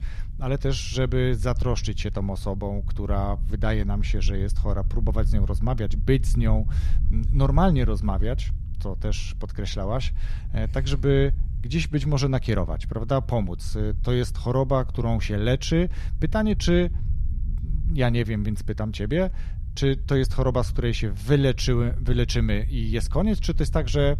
ale też, żeby zatroszczyć się tą osobą, która wydaje nam się, że jest chora, próbować z nią rozmawiać, być z nią, normalnie rozmawiać, to też podkreślałaś, tak żeby gdzieś być może nakierować, prawda, pomóc. To jest choroba, którą się leczy. Pytanie, czy, ja nie wiem, więc pytam Ciebie. Czy to jest choroba z której się wyleczyły, wyleczymy i jest koniec, czy to jest tak że,